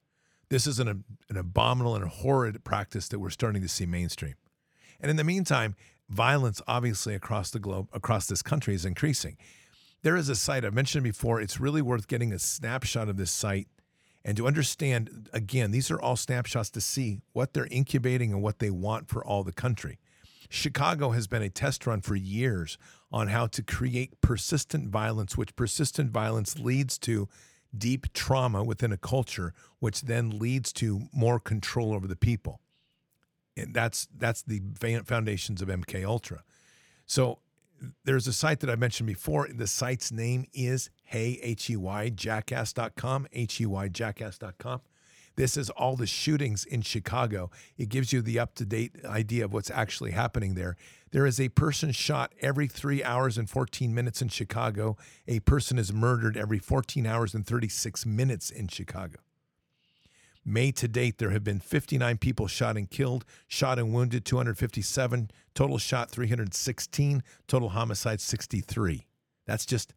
This is an, an abominable and a horrid practice that we're starting to see mainstream. And in the meantime, violence, obviously, across the globe, across this country is increasing. There is a site i mentioned before. It's really worth getting a snapshot of this site and to understand, again, these are all snapshots to see what they're incubating and what they want for all the country. Chicago has been a test run for years on how to create persistent violence, which persistent violence leads to deep trauma within a culture, which then leads to more control over the people. And that's that's the foundations of MK Ultra. So there's a site that I mentioned before. The site's name is HeyHeYJackass.com, H-E-Y Jackass.com. This is all the shootings in Chicago. It gives you the up to date idea of what's actually happening there. There is a person shot every three hours and 14 minutes in Chicago, a person is murdered every 14 hours and 36 minutes in Chicago. May to date, there have been 59 people shot and killed, shot and wounded, 257, total shot, 316, total homicide, 63. That's just